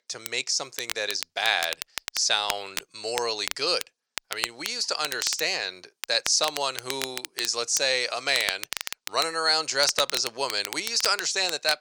to make something that is bad sound morally good. I mean, we used to understand that someone who is, let's say a man running around dressed up as a woman, we used to understand that that